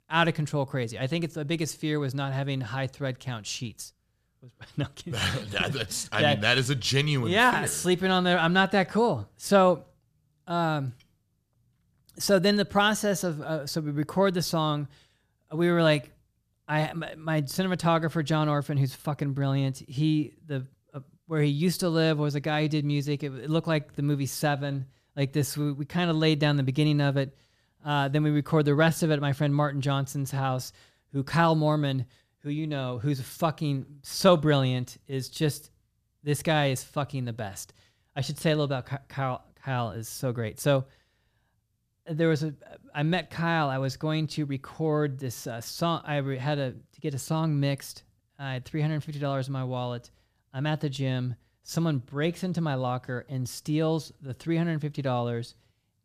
out of control crazy i think it's the biggest fear was not having high thread count sheets no, that, that's, I that, mean that is a genuine. Yeah, fear. sleeping on there. I'm not that cool. So, um, so then the process of uh, so we record the song. We were like, I my, my cinematographer John Orphan, who's fucking brilliant. He the uh, where he used to live was a guy who did music. It, it looked like the movie Seven, like this. We, we kind of laid down the beginning of it. Uh, then we record the rest of it at my friend Martin Johnson's house, who Kyle Mormon. Who you know, who's fucking so brilliant, is just this guy is fucking the best. I should say a little about Kyle. Kyle is so great. So there was a, I met Kyle. I was going to record this uh, song. I had a, to get a song mixed. I had three hundred fifty dollars in my wallet. I'm at the gym. Someone breaks into my locker and steals the three hundred fifty dollars